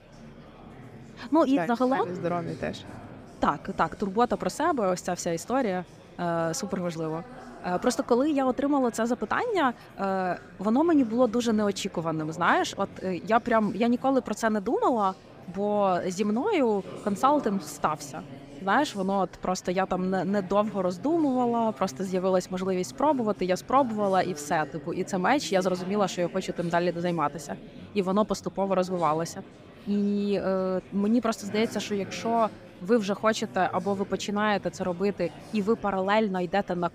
Ну так, і загалом так, доголов... здоров'я теж. Так, Так, турбота про себе, ось ця вся історія. Супер важливо. Просто коли я отримала це запитання, воно мені було дуже неочікуваним. Знаєш, от я прям я ніколи про це не думала, бо зі мною консалтинг стався. Знаєш, воно от просто я там не, не довго роздумувала, просто з'явилась можливість спробувати, я спробувала і все. типу, і це меч я зрозуміла, що я хочу тим далі дозайматися, і воно поступово розвивалося. І е, мені просто здається, що якщо ви вже хочете або ви починаєте це робити, і ви паралельно йдете на